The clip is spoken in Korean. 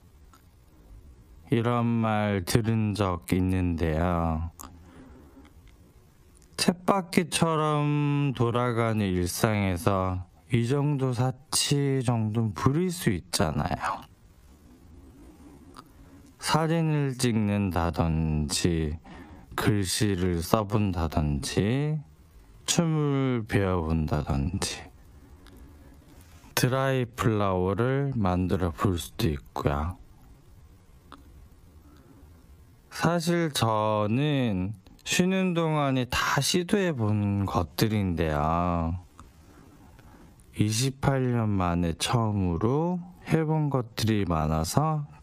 이런 말 들은 적 있는데요. 책바퀴처럼 돌아가는 일상에서 이 정도 사치 정도는 부릴 수 있잖아요. 사진을 찍는다든지 글씨를 써본다든지 춤을 배워본다든지 드라이플라워를 만들어 볼 수도 있고요. 사실 저는 쉬는 동안에 다 시도해 본 것들인데요. 28년 만에 처음으로 해본 것들이 많아서